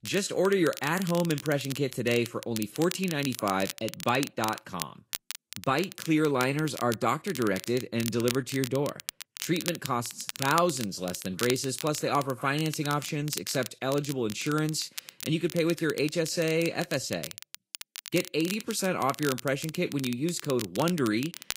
Just order your at home impression kit today for only $14.95 at bite.com. Bite clear liners are doctor directed and delivered to your door. Treatment costs thousands less than braces, plus, they offer financing options, accept eligible insurance, and you could pay with your HSA, FSA. Get 80% off your impression kit when you use code WONDERY